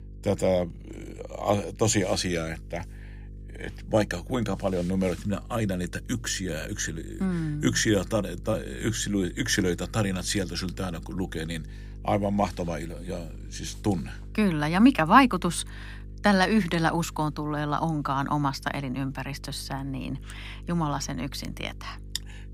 Tätä tosiasiaa, että, että vaikka kuinka paljon numerot, minä aina niitä yksilöitä mm. yksilö, tarinat, yksilö, yksilö, yksilö, tarinat sieltä siltä aina lukee, niin aivan mahtava ilo. Ja, siis tunne. Kyllä, ja mikä vaikutus tällä yhdellä uskoon tulleella onkaan omasta elinympäristössään, niin Jumala sen yksin tietää.